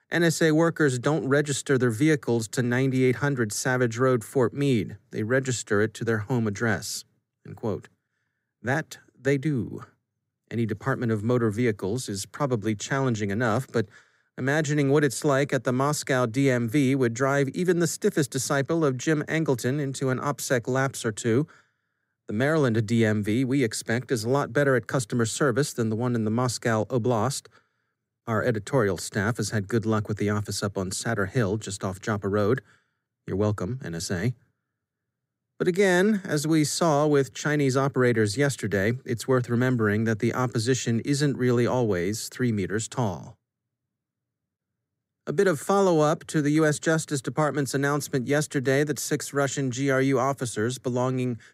nsa workers don't register their vehicles to 9800 savage road, fort meade. they register it to their home address. end quote. that they do. any department of motor vehicles is probably challenging enough, but imagining what it's like at the moscow dmv would drive even the stiffest disciple of jim angleton into an opsec lapse or two. The Maryland DMV, we expect, is a lot better at customer service than the one in the Moscow Oblast. Our editorial staff has had good luck with the office up on Satter Hill, just off Joppa Road. You're welcome, NSA. But again, as we saw with Chinese operators yesterday, it's worth remembering that the opposition isn't really always three meters tall. A bit of follow up to the U.S. Justice Department's announcement yesterday that six Russian GRU officers belonging